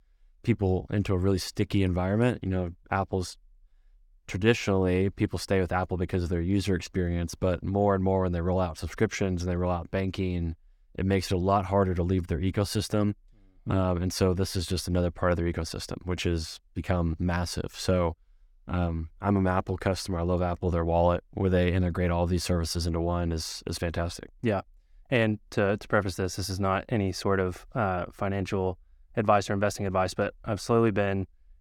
people into a really sticky environment. You know, Apple's traditionally people stay with Apple because of their user experience, but more and more when they roll out subscriptions and they roll out banking, it makes it a lot harder to leave their ecosystem. Um, and so this is just another part of their ecosystem, which has become massive. So um, I'm an Apple customer. I love Apple, their wallet where they integrate all of these services into one is is fantastic. Yeah and to, to preface this, this is not any sort of uh, financial advice or investing advice, but i've slowly been